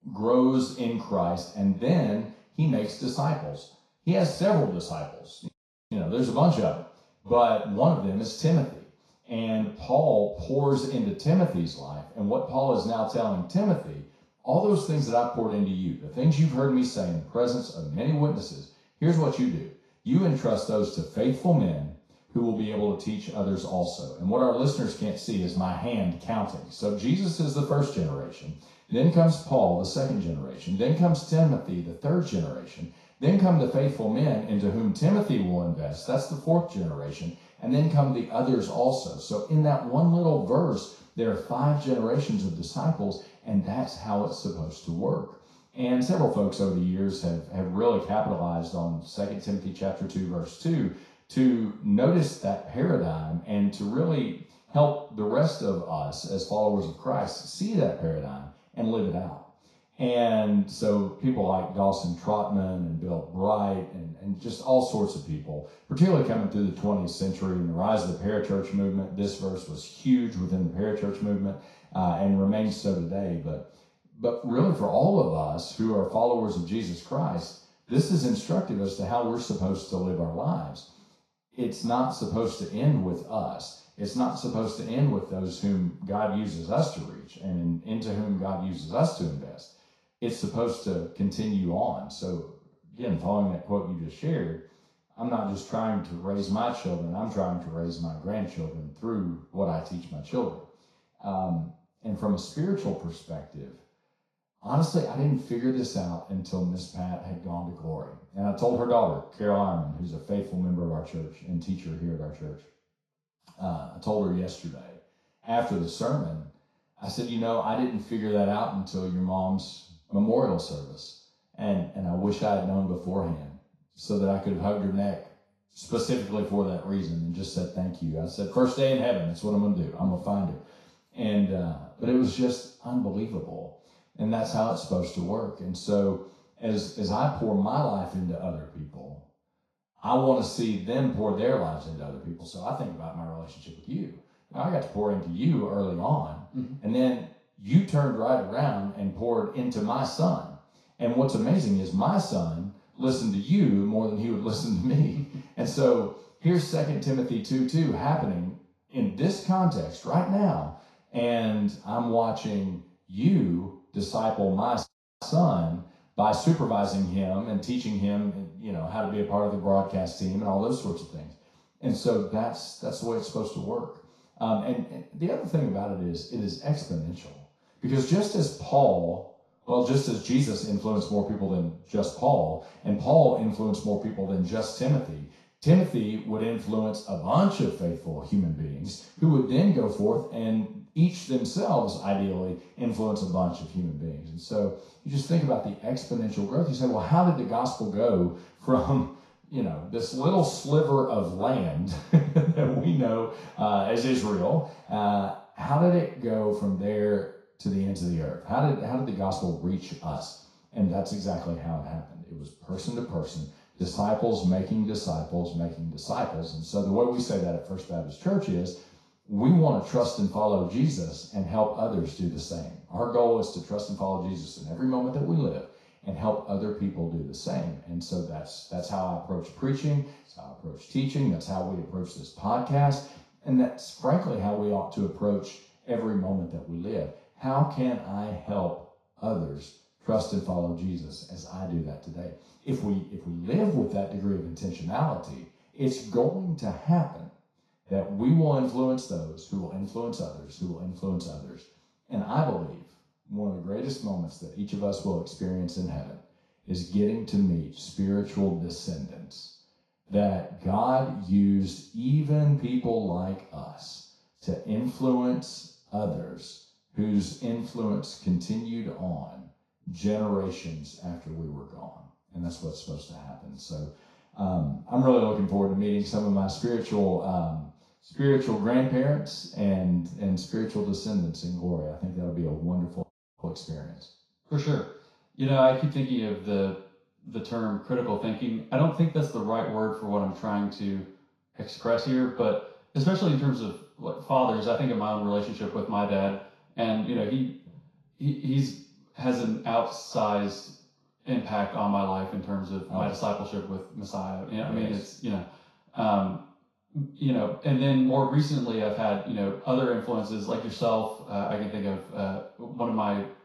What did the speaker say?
grows in Christ, and then he makes disciples. He has several disciples. You know, there's a bunch of them, but one of them is Timothy. And Paul pours into Timothy's life, and what Paul is now telling Timothy, all those things that I've poured into you, the things you've heard me say in the presence of many witnesses. Here's what you do. You entrust those to faithful men who will be able to teach others also. And what our listeners can't see is my hand counting. So, Jesus is the first generation. Then comes Paul, the second generation. Then comes Timothy, the third generation. Then come the faithful men into whom Timothy will invest. That's the fourth generation. And then come the others also. So, in that one little verse, there are five generations of disciples, and that's how it's supposed to work. And several folks over the years have have really capitalized on 2 Timothy chapter two, verse two, to notice that paradigm and to really help the rest of us as followers of Christ see that paradigm and live it out. And so people like Dawson Trotman and Bill Bright and, and just all sorts of people, particularly coming through the 20th century and the rise of the parachurch movement, this verse was huge within the parachurch movement uh, and remains so today. But but really, for all of us who are followers of Jesus Christ, this is instructive as to how we're supposed to live our lives. It's not supposed to end with us. It's not supposed to end with those whom God uses us to reach and in, into whom God uses us to invest. It's supposed to continue on. So, again, following that quote you just shared, I'm not just trying to raise my children, I'm trying to raise my grandchildren through what I teach my children. Um, and from a spiritual perspective, Honestly, I didn't figure this out until Miss Pat had gone to glory. And I told her daughter, Carol Ironman, who's a faithful member of our church and teacher here at our church. Uh, I told her yesterday after the sermon, I said, You know, I didn't figure that out until your mom's memorial service. And and I wish I had known beforehand so that I could have hugged her neck specifically for that reason and just said, Thank you. I said, First day in heaven. That's what I'm going to do. I'm going to find her. and uh, But it was just unbelievable. And that's how it's supposed to work. And so as, as I pour my life into other people, I want to see them pour their lives into other people. So I think about my relationship with you. You know, I got to pour into you early on. Mm-hmm. And then you turned right around and poured into my son. And what's amazing is my son listened to you more than he would listen to me. and so here's Second 2 Timothy 2, 2, happening in this context right now. And I'm watching you. Disciple my son by supervising him and teaching him, you know, how to be a part of the broadcast team and all those sorts of things. And so that's that's the way it's supposed to work. Um, and, and the other thing about it is, it is exponential because just as Paul, well, just as Jesus influenced more people than just Paul, and Paul influenced more people than just Timothy timothy would influence a bunch of faithful human beings who would then go forth and each themselves ideally influence a bunch of human beings and so you just think about the exponential growth you say well how did the gospel go from you know this little sliver of land that we know uh, as israel uh, how did it go from there to the ends of the earth how did, how did the gospel reach us and that's exactly how it happened it was person to person disciples making disciples making disciples and so the way we say that at first baptist church is we want to trust and follow jesus and help others do the same our goal is to trust and follow jesus in every moment that we live and help other people do the same and so that's that's how i approach preaching it's how i approach teaching that's how we approach this podcast and that's frankly how we ought to approach every moment that we live how can i help others trust and follow Jesus as I do that today. If we if we live with that degree of intentionality, it's going to happen that we will influence those who will influence others who will influence others. And I believe one of the greatest moments that each of us will experience in heaven is getting to meet spiritual descendants that God used even people like us to influence others whose influence continued on generations after we were gone and that's what's supposed to happen so um, i'm really looking forward to meeting some of my spiritual um, spiritual grandparents and and spiritual descendants in glory i think that'll be a wonderful experience for sure you know i keep thinking of the the term critical thinking i don't think that's the right word for what i'm trying to express here but especially in terms of like fathers i think of my own relationship with my dad and you know he, he he's has an outsized impact on my life in terms of my oh. discipleship with Messiah. I mean, yes. it's you know, um, you know, and then more recently, I've had you know other influences like yourself. Uh, I can think of uh, one of my